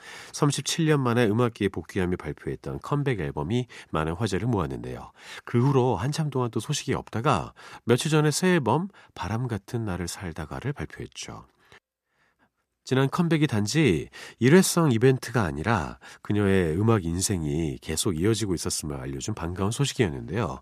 37년 만에 음악계에 복귀하며 발표했던 컴백 앨범이 많은 화제를 모았는데요. 그 후로 한참 동안 또 소식이 없다가 며칠 전에 새 앨범 바람 같은 날을 살다가를 발표했죠. 지난 컴백이 단지 일회성 이벤트가 아니라 그녀의 음악 인생이 계속 이어지고 있었음을 알려준 반가운 소식이었는데요.